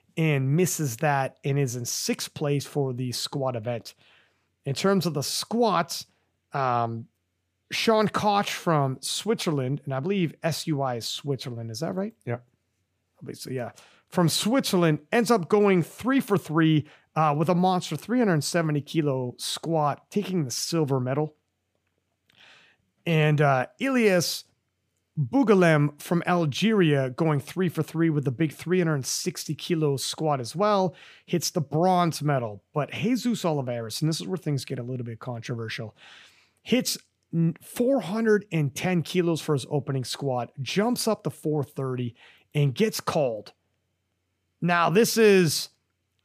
and misses that and is in sixth place for the squat event. In terms of the squats, um, Sean Koch from Switzerland and I believe SUI is Switzerland, is that right? Yeah, So yeah, from Switzerland ends up going three for three uh, with a monster 370 kilo squat, taking the silver medal. And uh Ilias Bugalem from Algeria going three for three with the big 360 kilo squat as well, hits the bronze medal. But Jesus Olivaris, and this is where things get a little bit controversial, hits 410 kilos for his opening squat, jumps up to 430 and gets called. Now, this is,